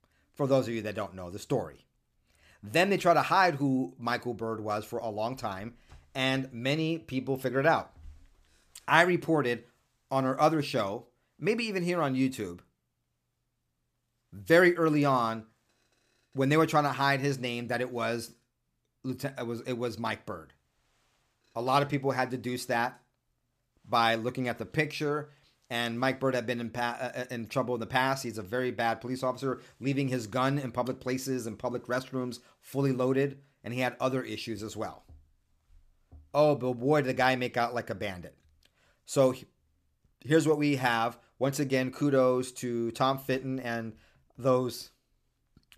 For those of you that don't know the story then they try to hide who Michael Bird was for a long time, and many people figured it out. I reported on our other show, maybe even here on YouTube, very early on when they were trying to hide his name that it was it was it was Mike Bird. A lot of people had deduced that by looking at the picture and mike bird had been in, pa- uh, in trouble in the past. he's a very bad police officer, leaving his gun in public places and public restrooms fully loaded. and he had other issues as well. oh, but boy, did the guy make out like a bandit. so he- here's what we have. once again, kudos to tom fitton and those